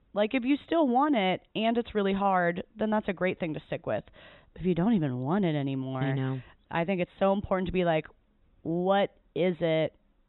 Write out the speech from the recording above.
like if you still want it and it's really hard then that's a great thing to stick with if you don't even want it anymore i know i think it's so important to be like what is it